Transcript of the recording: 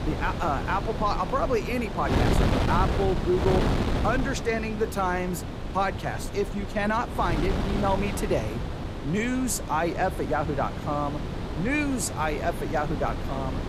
the uh, Apple Pod, uh, probably any podcast app, Apple, Google. Understanding the Times podcast. If you cannot find it, email me today, newsif at yahoo.com. NewsIF at yahoo.com.